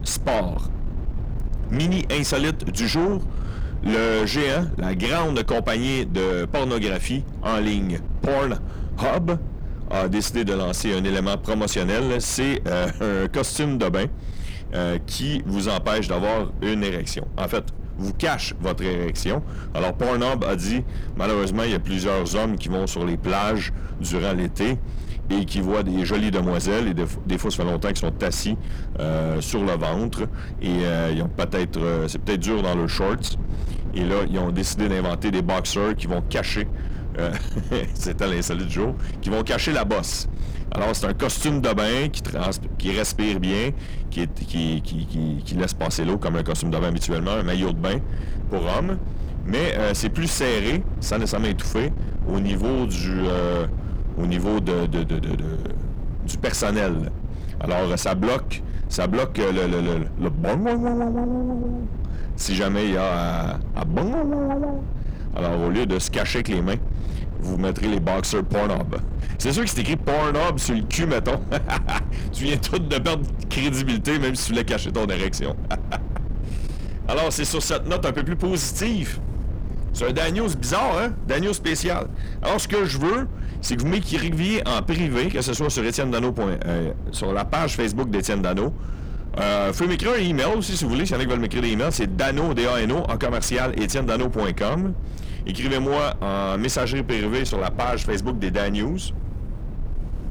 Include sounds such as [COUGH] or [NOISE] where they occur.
sport. Mini insolite du jour, le géant, la grande compagnie de pornographie en ligne Pornhub a décidé de lancer un élément promotionnel. C'est euh, un costume de bain. Euh, qui vous empêche d'avoir une érection. En fait, vous cache votre érection. Alors, Pornhub a dit malheureusement, il y a plusieurs hommes qui vont sur les plages durant l'été et qui voient des jolies demoiselles, et desf- des fois ça fait longtemps qu'ils sont assis euh, sur le ventre. Et euh, ils ont peut-être euh, c'est peut-être dur dans leurs shorts. Et là, ils ont décidé d'inventer des boxers qui vont cacher, euh, [LAUGHS] c'était l'insolite du jour, qui vont cacher la bosse. Alors, c'est un costume de bain qui, trans- qui respire bien, qui, qui, qui, qui laisse passer l'eau comme un costume de bain habituellement, un maillot de bain pour hommes. Mais euh, c'est plus serré, sans nécessairement étouffer, au niveau du euh, au niveau de, de, de, de, de, de, du personnel. Alors, euh, ça bloque. Ça bloque euh, le, le, le, le si jamais il y a à... Alors, au lieu de se cacher avec les mains, vous mettrez les boxers Pornhub. C'est sûr que c'est écrit pornob sur le cul, mettons. [LAUGHS] tu viens tout de perdre de crédibilité, même si tu voulais cacher ton érection. [LAUGHS] Alors, c'est sur cette note un peu plus positive. C'est un c'est bizarre, hein? Daniel spécial. Alors, ce que je veux, c'est que vous m'écriviez en privé, que ce soit sur, dano. Euh, sur la page Facebook d'Etienne Vous euh, moi m'écrire un email aussi, si vous voulez, s'il y en a qui veulent m'écrire des emails. C'est dano, D-A-N-O, à commercial, Écrivez-moi en messagerie privée sur la page Facebook des Dan News.